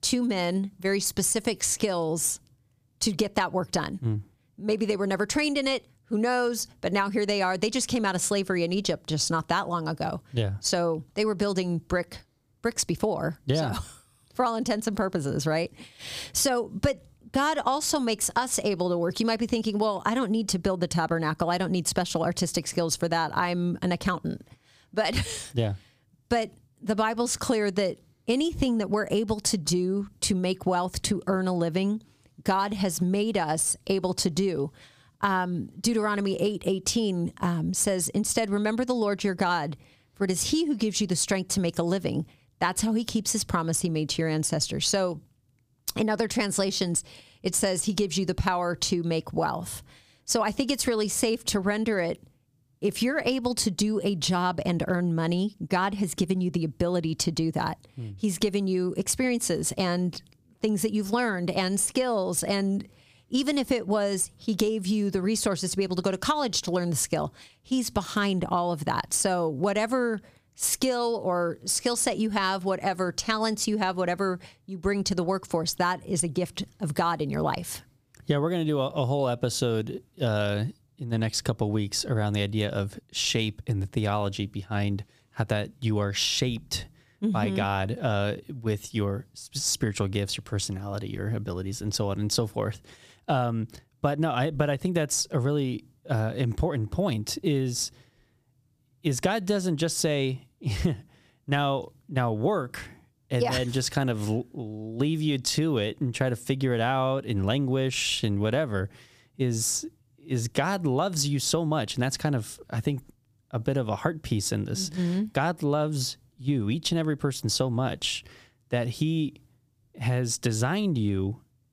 two men very specific skills to get that work done. Mm. Maybe they were never trained in it who knows but now here they are they just came out of slavery in Egypt just not that long ago yeah so they were building brick bricks before yeah so, for all intents and purposes right so but god also makes us able to work you might be thinking well i don't need to build the tabernacle i don't need special artistic skills for that i'm an accountant but yeah but the bible's clear that anything that we're able to do to make wealth to earn a living god has made us able to do um, deuteronomy 8.18 um, says instead remember the lord your god for it is he who gives you the strength to make a living that's how he keeps his promise he made to your ancestors so in other translations it says he gives you the power to make wealth so i think it's really safe to render it if you're able to do a job and earn money god has given you the ability to do that hmm. he's given you experiences and things that you've learned and skills and even if it was he gave you the resources to be able to go to college to learn the skill he's behind all of that so whatever skill or skill set you have whatever talents you have whatever you bring to the workforce that is a gift of god in your life yeah we're going to do a, a whole episode uh, in the next couple of weeks around the idea of shape and the theology behind how that you are shaped mm-hmm. by god uh, with your spiritual gifts your personality your abilities and so on and so forth um, but no, I but I think that's a really uh, important point. Is is God doesn't just say, yeah, now now work, and yeah. then just kind of leave you to it and try to figure it out and languish and whatever. Is is God loves you so much, and that's kind of I think a bit of a heart piece in this. Mm-hmm. God loves you, each and every person, so much that He has designed you